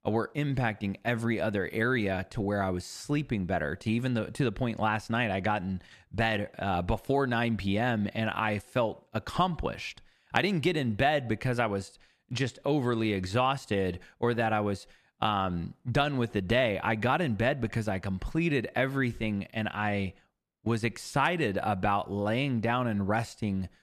were impacting every other area to where I was sleeping better. To even the to the point last night, I got in bed uh, before nine p.m. and I felt accomplished. I didn't get in bed because I was just overly exhausted or that I was. Um, done with the day, I got in bed because I completed everything and I was excited about laying down and resting